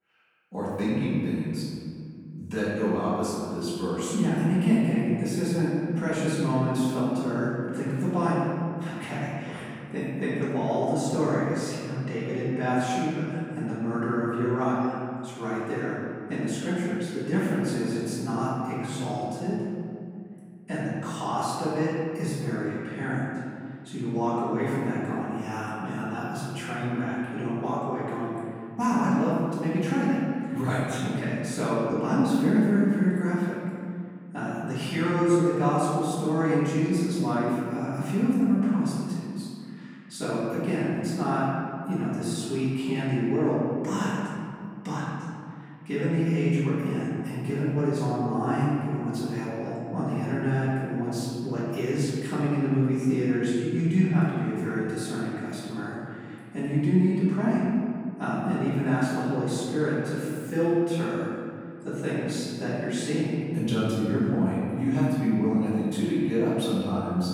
or thinking things that go opposite this verse yeah and again gang this isn't precious moments filter think of the bible Okay. Right. Think think of all the stories. You know David and Bathsheba and the murder of Uriah is right there in the scriptures. The difference is it's not exalted and the cost of it is very apparent. So you walk away from that going, yeah, man, that was a train wreck. You don't walk away going, wow, I'd love to maybe try that. Right. Okay. So the Bible's very very very graphic. Uh, the heroes of the gospel story in jesus' life uh, a few of them are prostitutes so again it's not you know this sweet candy world but but given the age we're in and given what is online given what's available on the internet given what's what is coming into movie theaters you, you do have to be a very discerning customer and you do need to pray uh, and even ask the holy spirit to filter the things that you're seeing, and John, to your point, you have to be willing. I think too to get up sometimes